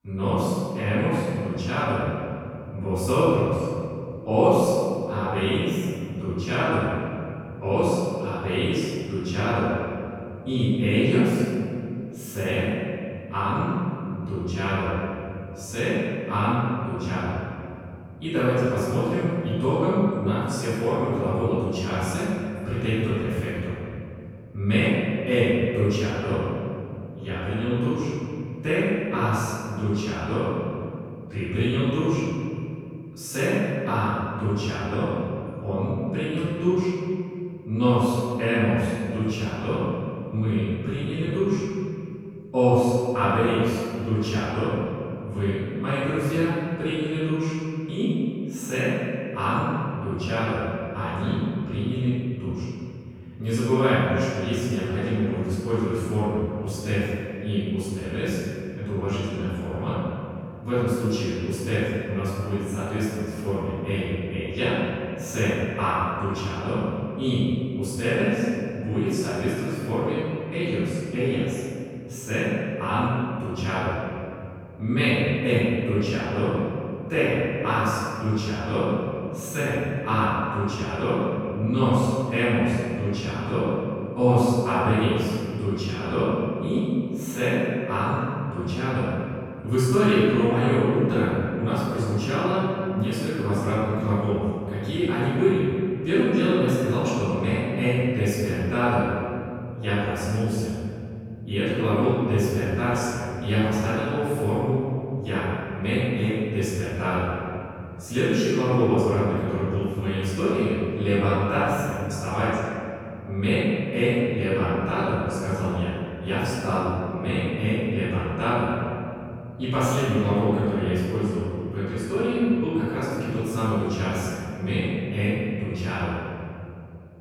Nos hemos duchado. Vosotros. Os habéis duchado. Os habéis duchado. Y ellos se han duchado. Se han duchado. И давайте посмотрим итогом на все формы глагола «ducharse» в претерито перфекто. Me he duchado. Я принял душ. Т. Ас Дучадо ⁇ ты принял душ. С. А. Дучадо ⁇ он принял душ. Нос эмос дучадо ⁇ мы приняли душ. Ос абейс дучадо ⁇ вы, мои друзья, приняли душ. И С. Ан дучадо ⁇ они приняли душ. Не забываем, что если необходимо будет использовать формы «usted» и «ustedes», это уважительная форма. В этом случае usted у нас будет соответствовать форме el ella, se ha duchado, и ustedes будет соответствовать форме ellos, ellas, se han duchado. Me he duchado, te has duchado, se ha duchado, nos hemos duchado, os habéis duchado, и se в истории про мое утро у нас прозвучало несколько возвратных глаголов, какие они были. Первым делом я сказал, что ме е-despertado я проснулся. И это глагол И я поставил его в форму я деспертадо. Следующий глагол, возвратный, который был в моей истории, вставать. Ме-лебанта, сказал я. Я встал. Me he levantado. И последний глагол, который я использовал в этой истории, был как раз-таки тот самый дучарсы. Me he duchado.